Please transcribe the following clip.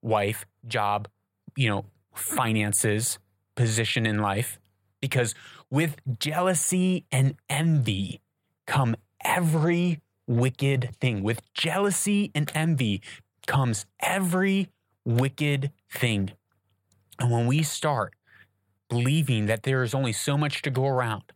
wife, job, you know, finances, position in life. Because with jealousy and envy come every wicked thing. With jealousy and envy comes every wicked thing. And when we start. Believing that there is only so much to go around